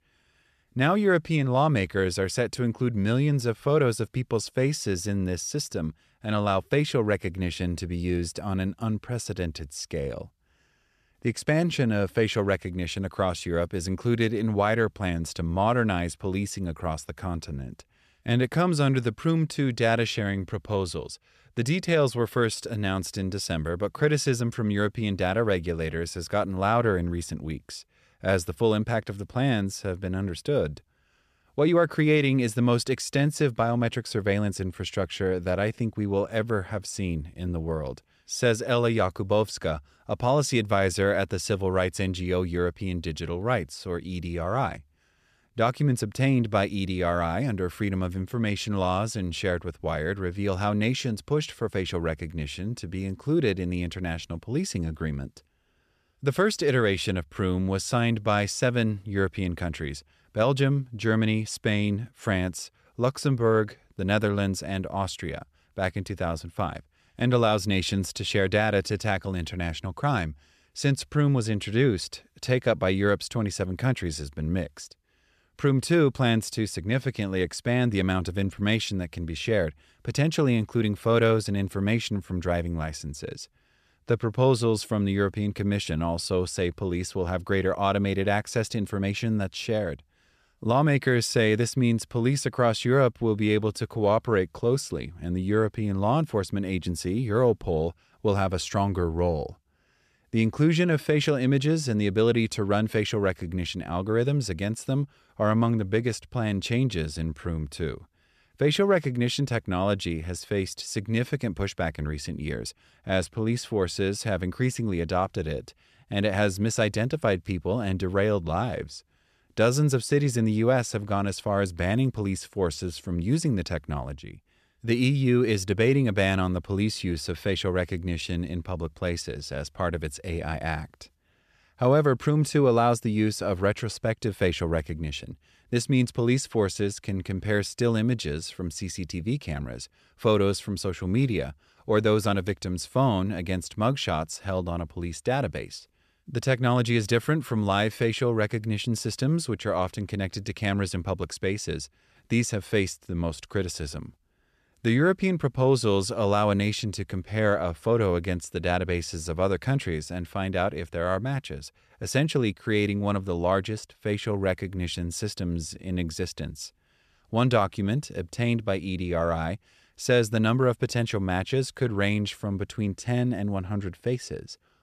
Now, European lawmakers are set to include millions of photos of people's faces in this system and allow facial recognition to be used on an unprecedented scale. The expansion of facial recognition across Europe is included in wider plans to modernize policing across the continent, and it comes under the PRUM2 data sharing proposals. The details were first announced in December, but criticism from European data regulators has gotten louder in recent weeks, as the full impact of the plans have been understood. What you are creating is the most extensive biometric surveillance infrastructure that I think we will ever have seen in the world," says Ella Yakubovska, a policy advisor at the civil rights NGO European Digital Rights or EDRI. Documents obtained by EDRI under freedom of information laws and shared with Wired reveal how nations pushed for facial recognition to be included in the international policing agreement. The first iteration of PRUME was signed by seven European countries Belgium, Germany, Spain, France, Luxembourg, the Netherlands, and Austria back in 2005 and allows nations to share data to tackle international crime. Since PRUME was introduced, take up by Europe's 27 countries has been mixed. PRUME 2 plans to significantly expand the amount of information that can be shared, potentially including photos and information from driving licenses. The proposals from the European Commission also say police will have greater automated access to information that's shared. Lawmakers say this means police across Europe will be able to cooperate closely and the European Law Enforcement Agency, Europol, will have a stronger role. The inclusion of facial images and the ability to run facial recognition algorithms against them are among the biggest planned changes in PRUME 2. Facial recognition technology has faced significant pushback in recent years, as police forces have increasingly adopted it, and it has misidentified people and derailed lives. Dozens of cities in the US have gone as far as banning police forces from using the technology. The EU is debating a ban on the police use of facial recognition in public places as part of its AI Act. However, PRUM 2 allows the use of retrospective facial recognition. This means police forces can compare still images from CCTV cameras, photos from social media, or those on a victim's phone against mugshots held on a police database. The technology is different from live facial recognition systems, which are often connected to cameras in public spaces. These have faced the most criticism. The European proposals allow a nation to compare a photo against the databases of other countries and find out if there are matches, essentially creating one of the largest facial recognition systems in existence. One document, obtained by EDRI, says the number of potential matches could range from between 10 and 100 faces,